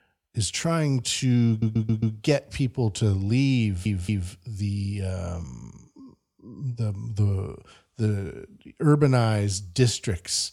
is trying to get people to leave the um, the, the the urbanized districts